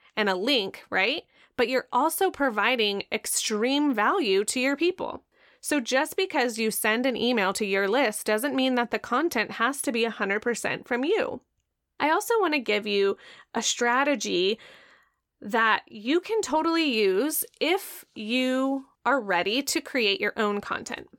and a link, right? But you're also providing extreme value to your people. So, just because you send an email to your list doesn't mean that the content has to be 100% from you. I also want to give you a strategy that you can totally use if you are ready to create your own content.